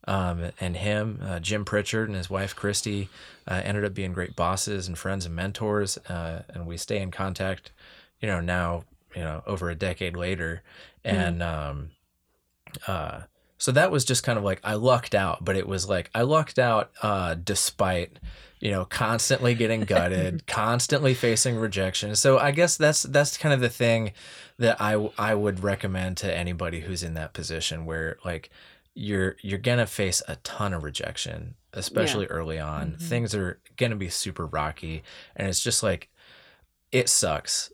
Um, and him, uh, Jim Pritchard and his wife, Christy, uh, ended up being great bosses and friends and mentors. Uh, and we stay in contact, you know, now, you know over a decade later and um uh so that was just kind of like I lucked out but it was like I lucked out uh despite you know constantly getting gutted constantly facing rejection so I guess that's that's kind of the thing that I I would recommend to anybody who's in that position where like you're you're going to face a ton of rejection especially yeah. early on mm-hmm. things are going to be super rocky and it's just like it sucks